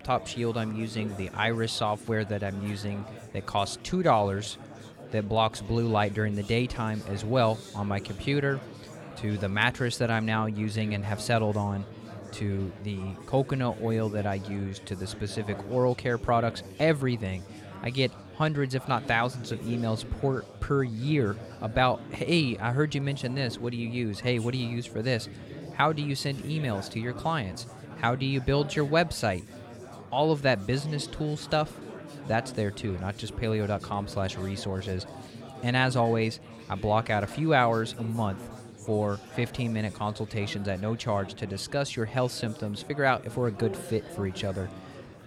shield I'm using, the Iris software that I'm using that costs $2 that blocks blue light during the daytime as well on my computer to the mattress that I'm now using and have settled on to the coconut oil that I use to the specific oral care products everything I get hundreds if not thousands of emails per, per year about hey I heard you mention this what do you use hey what do you use for this how do you send emails to your clients how do you build your website all of that business tool stuff that's there too not just paleo.com/resources and as always I block out a few hours a month for 15 minute consultations at no charge to discuss your health symptoms, figure out if we're a good fit for each other.